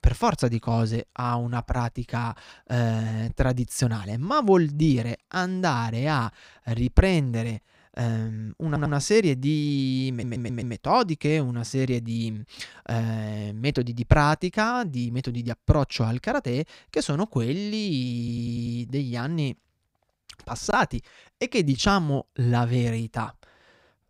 per forza di cose a una pratica eh, tradizionale ma vuol dire andare a riprendere una serie di metodiche, una serie di eh, metodi di pratica, di metodi di approccio al karate che sono quelli degli anni passati e che, diciamo la verità,